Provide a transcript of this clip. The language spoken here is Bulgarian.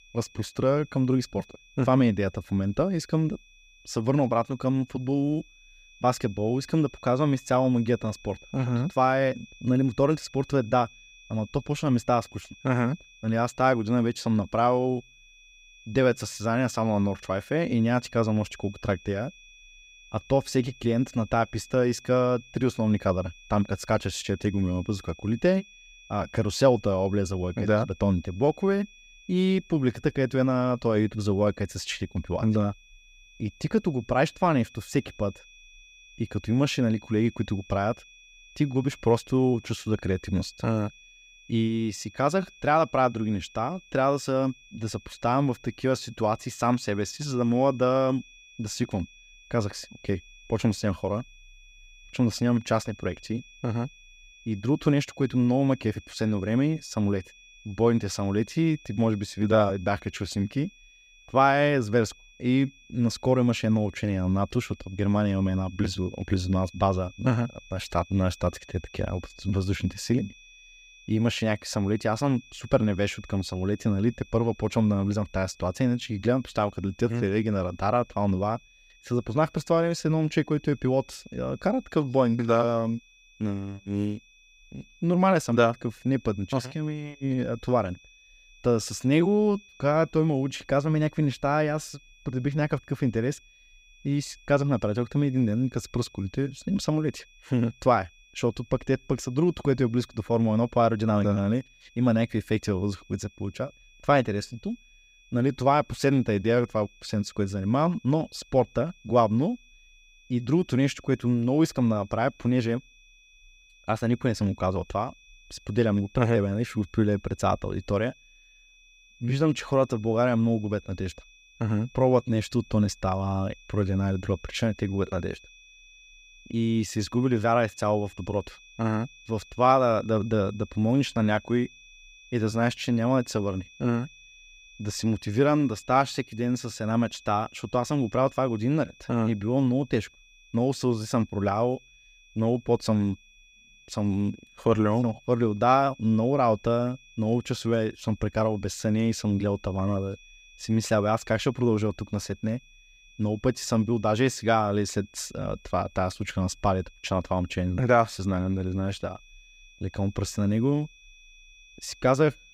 разпростра към други спортове. Това ми е идеята в момента. Искам да се върна обратно към футбол, баскетбол. Искам да показвам изцяло магията на спорта. Uh-huh. Това е. Нали, моторните спортове, да, ама то почна да ми става скучно. Uh-huh. Нали, аз тази година вече съм направил 9 състезания само на North Trife, И няма да ти казвам още колко трактейят. А то всеки клиент на тази писта иска три основни кадъра. Там, като скачаше, ще има бързо каколите. Каруселът е облязал, а къде yeah. са бетонните блокове? И публиката, където е на този YouTube залой, където са с всички Да. И ти, като го правиш това нещо всеки път, и като имаш и, нали, колеги, които го правят, ти губиш просто чувство за да креативност. Ага. И си казах, трябва да правя други неща, трябва да се, да се поставям в такива ситуации сам себе си, за да мога да, да сиквам. Казах си: Окей, почвам да снимам хора, почвам да снимам частни проекти. Ага. И другото нещо, което много ме кефи в последно време, самолетите бойните самолети, ти може би си вида да бяха качва снимки. Това е зверско. И наскоро имаше едно учение на НАТО, защото в Германия имаме една близо, близо до нас база на, щат, на, щатските такива въздушните сили. И имаше някакви самолети. Аз съм супер невеж от към самолети, нали? Те първо почвам да навлизам в тази ситуация, иначе ги гледам, поставям къде летят, uh-huh. ги на радара, това и Се запознах през това с едно момче, който е пилот. Карат такъв бойн. да. Нормален съм, да. Такъв не е а ми товарен. Та с него, тогава, той ме учи, казваме някакви неща, и аз придобих някакъв такъв интерес. И си казах на приятелката ми един ден, с спръс колите, ще са снимам самолети. това е. Защото пък те пък са другото, което е близко до Формула 1, по аеродинамика, да, да, нали? Има някакви ефекти във въздуха, които се получават. Това е интересното. Нали? Това е последната идея, това е последното, с което занимавам. Но спорта, главно. И другото нещо, което много искам да направя, понеже аз на никой не съм го казал това. Споделям го приведе uh-huh. и ще го и пред цялата аудитория. Виждам, че хората в България много губят надежда. Uh-huh. Пробват нещо, то не става по една или друга причина, те губят надежда. И се изгубили вяра и изцяло в, в доброто. Uh-huh. В това да, да, да, да помогнеш на някой и да знаеш, че няма да се върни. Uh-huh. Да си мотивиран, да ставаш всеки ден с една мечта, защото аз съм го правил това година наред. Uh-huh. И е било много тежко. Много сълзи съм пролял, много пот съм съм хвърлил. но хвърлил, да, много работа, много часове съм прекарал без и съм гледал тавана да си мисля, бе, аз как ще продължа тук на сетне. Много пъти съм бил, даже и сега, али, след това, тази случка на спали, почна това момче, да. се нали знаеш, да. лекам пръсти на него. Си казах,